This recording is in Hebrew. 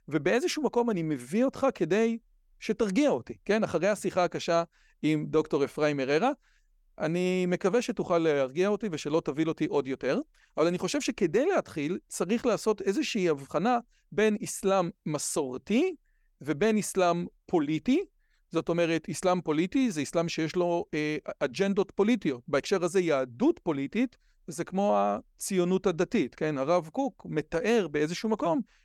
ובאיזשהו מקום אני מביא אותך כדי שתרגיע אותי, כן? אחרי השיחה הקשה עם דוקטור אפרים אררה, אני מקווה שתוכל להרגיע אותי ושלא תביל אותי עוד יותר, אבל אני חושב שכדי להתחיל צריך לעשות איזושהי הבחנה בין אסלאם מסורתי ובין אסלאם פוליטי. זאת אומרת, איסלאם פוליטי זה איסלאם שיש לו אג'נדות פוליטיות. בהקשר הזה, יהדות פוליטית זה כמו הציונות הדתית, כן? הרב קוק מתאר באיזשהו מקום